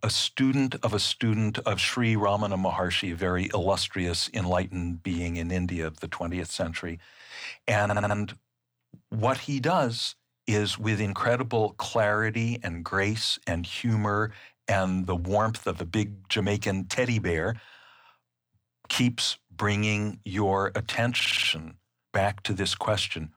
a student of a student of Sri Ramana Maharshi, a very illustrious enlightened being in India of the twentieth century, and. What he does is, with incredible clarity and grace and humor and the warmth of a big Jamaican teddy bear, keeps bringing your attention back to this question